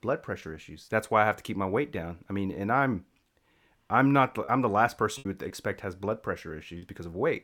blood pressure issues. That's why I have to keep my weight down. I mean, and I'm—I'm not—I'm the last person you would expect has blood pressure issues because of weight.